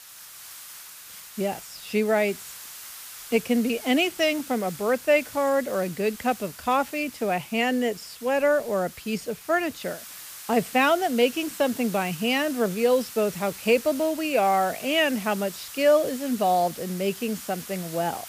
Yes, she writes, it can be anything from a birthday card or a good cup of coffee to a hand knit sweater or a piece of furniture. I found that making something by hand reveals both how capable we are and how much skill is involved in making something well.